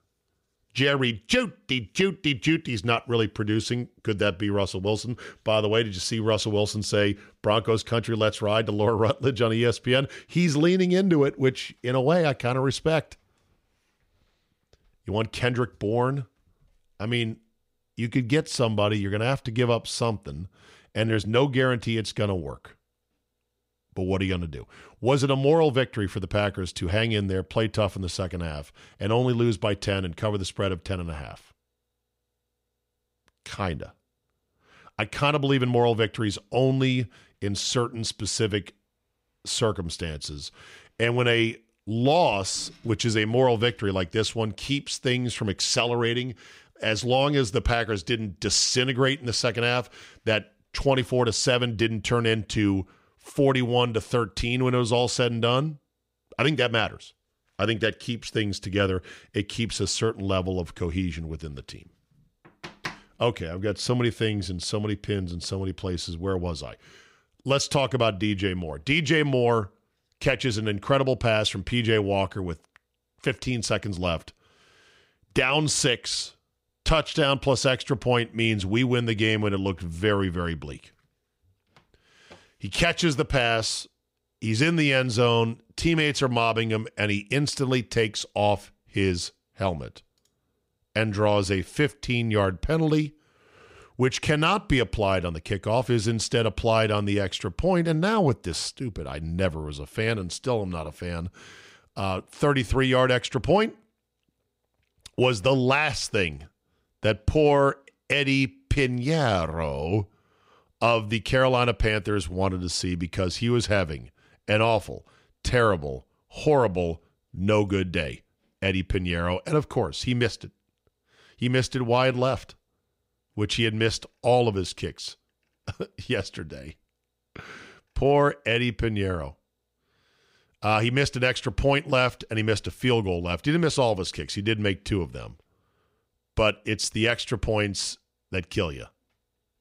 Jerry, Juty, Chutey, Juty, Chutey, Juty's not really producing. Could that be Russell Wilson? By the way, did you see Russell Wilson say, Broncos country, let's ride to Laura Rutledge on ESPN? He's leaning into it, which in a way I kind of respect. You want Kendrick Bourne? I mean, you could get somebody, you're going to have to give up something, and there's no guarantee it's going to work but what are you going to do was it a moral victory for the packers to hang in there play tough in the second half and only lose by 10 and cover the spread of 10 and a half kinda i kinda believe in moral victories only in certain specific circumstances and when a loss which is a moral victory like this one keeps things from accelerating as long as the packers didn't disintegrate in the second half that 24 to 7 didn't turn into 41 to 13 when it was all said and done. I think that matters. I think that keeps things together. It keeps a certain level of cohesion within the team. Okay, I've got so many things and so many pins and so many places. Where was I? Let's talk about DJ Moore. DJ Moore catches an incredible pass from PJ Walker with 15 seconds left. Down six. Touchdown plus extra point means we win the game when it looked very, very bleak. He catches the pass, he's in the end zone, teammates are mobbing him, and he instantly takes off his helmet and draws a 15-yard penalty, which cannot be applied on the kickoff, is instead applied on the extra point. And now with this stupid, I never was a fan and still am not a fan, Uh 33-yard extra point was the last thing that poor Eddie Pinheiro of the Carolina Panthers wanted to see because he was having an awful, terrible, horrible, no good day. Eddie Pinheiro. And of course, he missed it. He missed it wide left, which he had missed all of his kicks yesterday. Poor Eddie Pinheiro. Uh He missed an extra point left and he missed a field goal left. He didn't miss all of his kicks, he did make two of them. But it's the extra points that kill you.